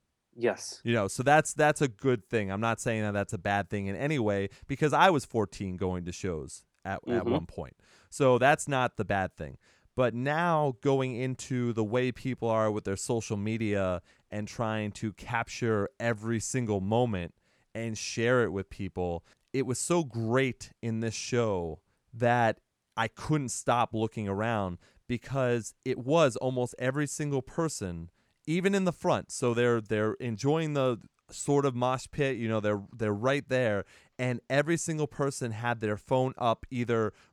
yes you know so that's that's a good thing i'm not saying that that's a bad thing in any way because i was 14 going to shows at, mm-hmm. at one point so that's not the bad thing but now going into the way people are with their social media and trying to capture every single moment and share it with people. It was so great in this show that I couldn't stop looking around because it was almost every single person even in the front so they're they're enjoying the sort of mosh pit, you know, they're they're right there and every single person had their phone up either